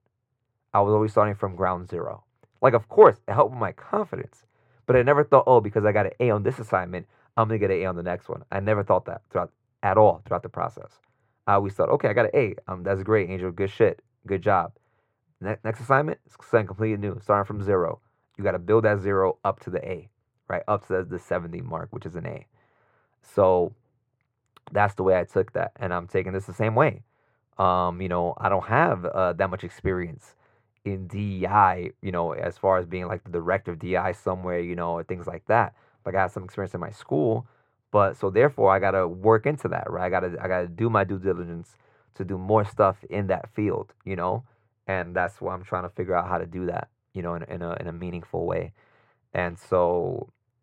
I was always starting from ground zero. Like of course, it helped with my confidence. But I never thought, oh, because I got an A on this assignment, I'm gonna get an A on the next one. I never thought that throughout at all throughout the process. I always thought, okay, I got an A. Um, that's great, Angel. Good shit. Good job next assignment it's saying completely new starting from zero you got to build that zero up to the a right up to the 70 mark which is an a so that's the way i took that and i'm taking this the same way um, you know i don't have uh, that much experience in di you know as far as being like the director of di somewhere you know or things like that but like i got some experience in my school but so therefore i got to work into that right i got to i got to do my due diligence to do more stuff in that field you know and that's why I'm trying to figure out how to do that, you know, in, in, a, in a meaningful way. And so